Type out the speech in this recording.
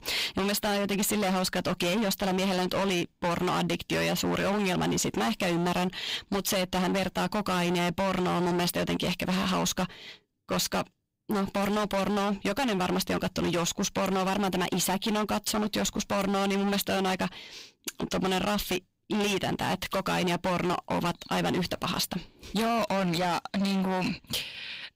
Ja mun mielestä tämä on jotenkin silleen hauska, että okei, jos tällä miehellä nyt oli pornoaddiktio ja suuri ongelma, niin sitten mä ehkä ymmärrän. Mutta se, että hän vertaa kokaiinia ja pornoa on mun mielestä jotenkin ehkä vähän hauska, koska... No, porno, porno. Jokainen varmasti on katsonut joskus pornoa. Varmaan tämä isäkin on katsonut joskus pornoa, niin mun mielestä toi on aika tuommoinen raffi Liitäntä, että kokain ja porno ovat aivan yhtä pahasta. Joo, on. Ja niin kuin,